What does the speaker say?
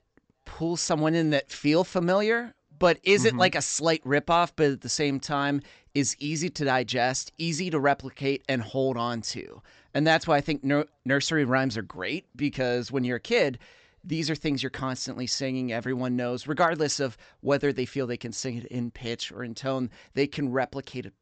pull someone in that feel familiar, but isn't mm-hmm. like a slight ripoff, but at the same time is easy to digest, easy to replicate, and hold on to. And that's why I think n- nursery rhymes are great because when you're a kid. These are things you're constantly singing. Everyone knows, regardless of whether they feel they can sing it in pitch or in tone, they can replicate it